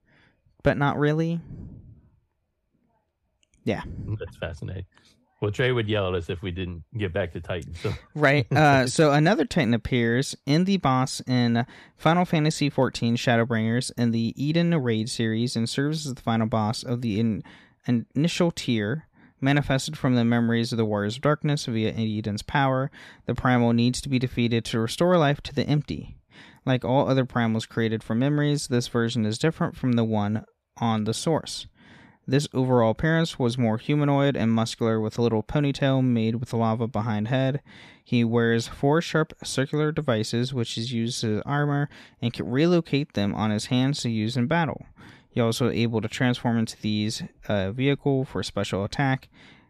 but not really yeah that's fascinating well, Trey would yell at us if we didn't get back to Titan. So. Right. Uh, so, another Titan appears in the boss in Final Fantasy XIV Shadowbringers in the Eden Raid series and serves as the final boss of the in- initial tier. Manifested from the memories of the Warriors of Darkness via Eden's power, the primal needs to be defeated to restore life to the empty. Like all other primals created from memories, this version is different from the one on the source. This overall appearance was more humanoid and muscular with a little ponytail made with the lava behind head. He wears four sharp circular devices which is used as armor and can relocate them on his hands to use in battle. He's also able to transform into these a uh, vehicle for special attack.